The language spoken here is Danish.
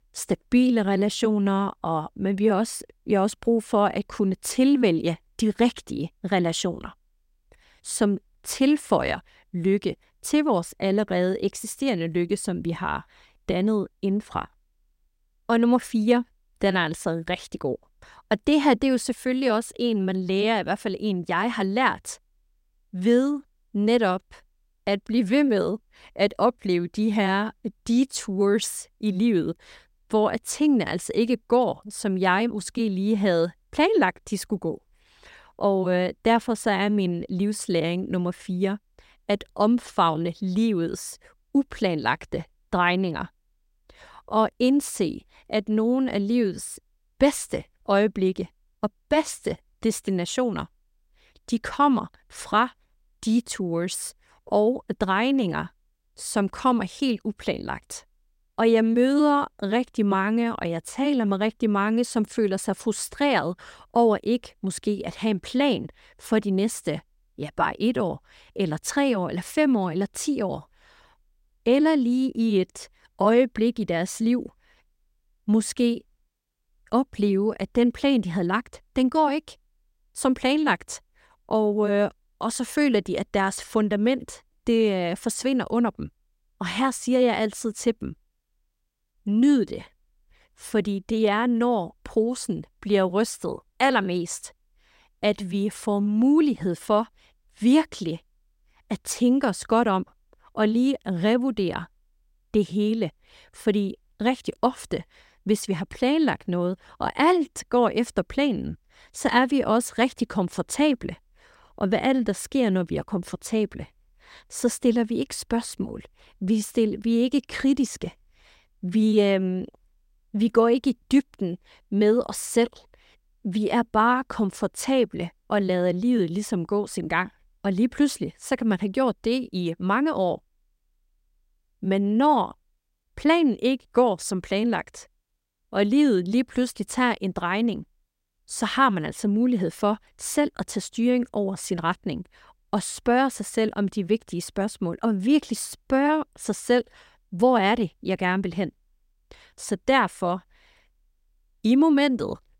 stabile relationer, og men vi har også, vi har også brug for at kunne tilvælge de rigtige relationer, som tilføjer lykke til vores allerede eksisterende lykke, som vi har dannet indfra. Og nummer 4, den er altså rigtig god. Og det her, det er jo selvfølgelig også en, man lærer, i hvert fald en, jeg har lært, ved netop at blive ved med at opleve de her detours i livet, hvor at tingene altså ikke går, som jeg måske lige havde planlagt, de skulle gå. Og øh, derfor så er min livslæring nummer 4 at omfavne livets uplanlagte drejninger. Og indse, at nogle af livets bedste øjeblikke og bedste destinationer, de kommer fra detours og drejninger, som kommer helt uplanlagt. Og jeg møder rigtig mange, og jeg taler med rigtig mange, som føler sig frustreret over ikke måske at have en plan for de næste. Ja, bare et år, eller tre år, eller fem år, eller ti år, eller lige i et øjeblik i deres liv, måske opleve, at den plan, de havde lagt, den går ikke som planlagt, og, øh, og så føler de, at deres fundament det øh, forsvinder under dem. Og her siger jeg altid til dem: nyd det, fordi det er, når posen bliver rystet allermest, at vi får mulighed for, Virkelig at tænke os godt om og lige revurdere det hele. Fordi rigtig ofte, hvis vi har planlagt noget, og alt går efter planen, så er vi også rigtig komfortable. Og hvad alt der sker, når vi er komfortable, så stiller vi ikke spørgsmål. Vi, stiller, vi er ikke kritiske. Vi, øh, vi går ikke i dybden med os selv. Vi er bare komfortable og lader livet ligesom gå sin gang. Og lige pludselig, så kan man have gjort det i mange år. Men når planen ikke går som planlagt, og livet lige pludselig tager en drejning, så har man altså mulighed for selv at tage styring over sin retning, og spørge sig selv om de vigtige spørgsmål, og virkelig spørge sig selv, hvor er det, jeg gerne vil hen. Så derfor, i momentet,